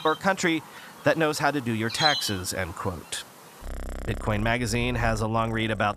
or country that knows how to do your taxes end quote bitcoin magazine has a long read